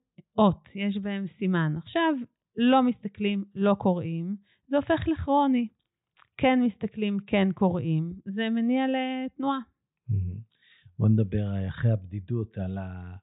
אות, יש בהן סימן. עכשיו, לא מסתכלים, לא קוראים, זה הופך לכרוני. כן מסתכלים, כן קוראים, זה מניע לתנועה. Mm-hmm. בוא נדבר אחרי הבדידות על